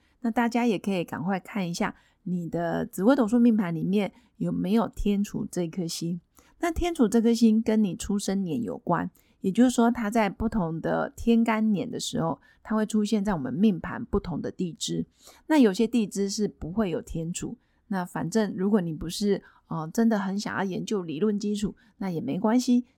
。那大家也可以赶快看一下你的紫微斗数命盘里面有没有天厨这颗星。那天主这颗星跟你出生年有关，也就是说，它在不同的天干年的时候，它会出现在我们命盘不同的地支。那有些地支是不会有天主，那反正如果你不是呃真的很想要研究理论基础，那也没关系